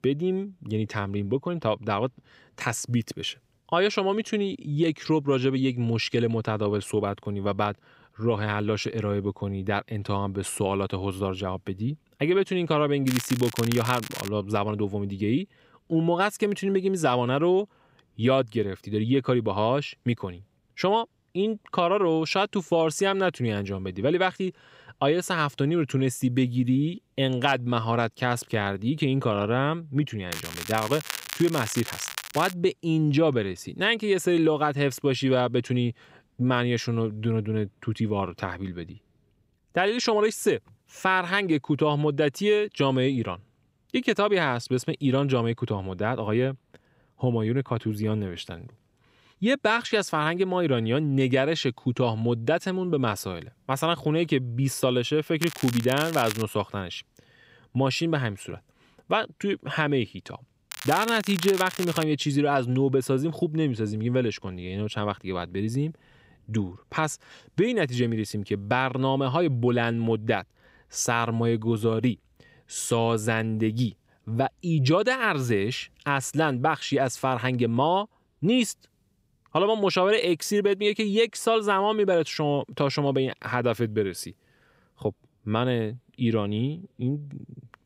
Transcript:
بدیم یعنی تمرین بکنیم تا در تثبیت بشه آیا شما میتونی یک روب راجع به یک مشکل متداول صحبت کنی و بعد راه حلاش ارائه بکنی در انتها به سوالات حضدار جواب بدی؟ اگه بتونی این کار را به انگلیسی بکنی یا هر زبان دوم دو دیگه ای اون موقع است که میتونی بگیم زبانه رو یاد گرفتی داری یه کاری باهاش میکنی شما این کارا رو شاید تو فارسی هم نتونی انجام بدی ولی وقتی آیس هفتانی رو تونستی بگیری انقدر مهارت کسب کردی که این کارا رو هم میتونی انجام بدی در واقع توی مسیر هست باید به اینجا برسید. نه اینکه یه سری لغت حفظ باشی و بتونی معنیشون رو دونه دونه توتیوار رو تحویل بدی دلیل شمارش سه فرهنگ کوتاه مدتی جامعه ایران یه کتابی هست به اسم ایران جامعه کوتاه مدت آقای همایون کاتوزیان نوشتن یه بخشی از فرهنگ ما ایرانیان نگرش کوتاه مدتمون به مسائله مثلا خونه ای که 20 سالشه فکر کوبیدن و از نو ساختنش ماشین به همین صورت و تو همه هیتام در نتیجه وقتی میخوایم یه چیزی رو از نو بسازیم خوب نمیسازیم میگیم ولش کن دیگه اینو چند وقت دیگه باید بریزیم دور پس به این نتیجه میرسیم که برنامه های بلند مدت سرمایه گذاری سازندگی و ایجاد ارزش اصلا بخشی از فرهنگ ما نیست حالا ما مشاور اکسیر بهت میگه که یک سال زمان میبره تا شما به این هدفت برسی خب من ایرانی این